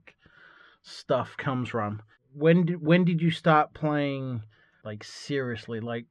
stuff comes from. When did when did you start playing like seriously? Like,